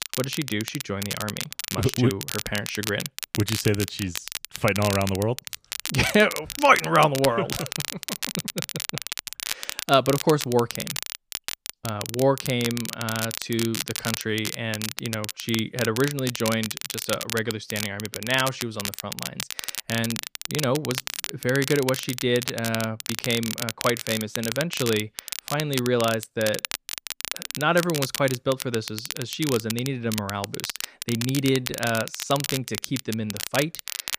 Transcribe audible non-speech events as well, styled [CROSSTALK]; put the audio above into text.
what did she do? She joined the army, much to would, her parents' chagrin. Would you say that she's fighting all around the world? Yeah, [LAUGHS] fighting around the world. [LAUGHS] [LAUGHS] uh, but of course, war came. Uh, war came uh, to the country, and you know, she had originally joined just a regular standing army, but now she was on the front lines, and. You know, was very good at what she did, uh, became uh, quite famous, and eventually finally realized that not everyone was quite as built for this as, as she was, and they needed a morale boost. They needed uh, something to keep them in the fight,